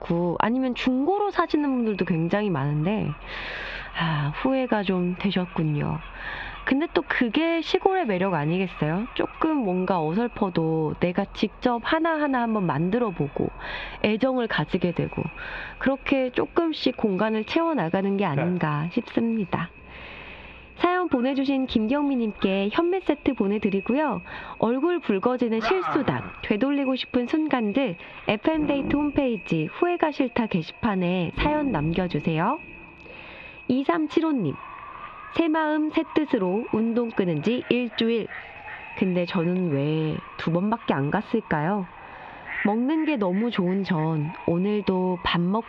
아니면 중고로 사시는 분들도 굉장히 많은데, 아, 후회가 좀 되셨군요. 근데 또 그게 시골의 매력 아니겠어요? 조금 뭔가 어설퍼도 내가 직접 하나하나 한번 만들어 보고, 애정을 가지게 되고, 그렇게 조금씩 공간을 채워나가는 게 아닌가 싶습니다. 사연 보내주신 김경미님께 현미세트 보내드리고요. 얼굴 붉어지는 실수단, 되돌리고 싶은 순간들, FM데이트 홈페이지 후회가 싫다 게시판에 사연 남겨주세요. 237호님, 새 마음, 새 뜻으로 운동 끄는 지 일주일. 근데 저는 왜두 번밖에 안 갔을까요? 먹는 게 너무 좋은 전 오늘도 밥